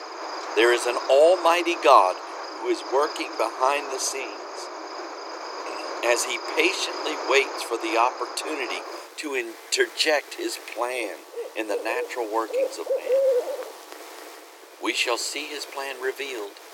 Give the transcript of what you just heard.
there is an almighty god who is working behind the scenes as he patiently waits for the opportunity to interject his plan in the natural workings of man, we shall see his plan revealed